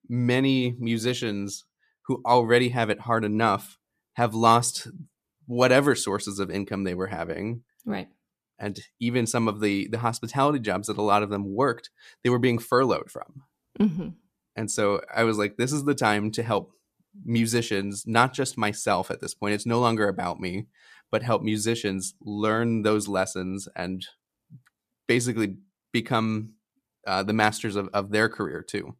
many musicians who already have it hard enough have lost whatever sources of income they were having, right? And even some of the the hospitality jobs that a lot of them worked, they were being furloughed from. Mm-hmm. And so I was like, this is the time to help musicians not just myself at this point it's no longer about me but help musicians learn those lessons and basically become uh, the masters of, of their career too